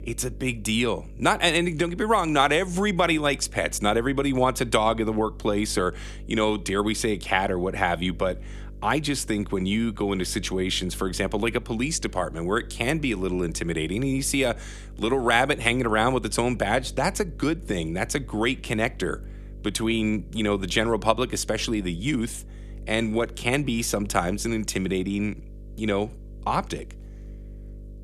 it's a big deal not and don't get me wrong not everybody likes pets not everybody wants a dog in the workplace or you know dare we say a cat or what have you but I just think when you go into situations for example like a police department where it can be a little intimidating and you see a little rabbit hanging around with its own badge that's a good thing that's a great connector between you know the general public especially the youth and what can be sometimes an intimidating you know optic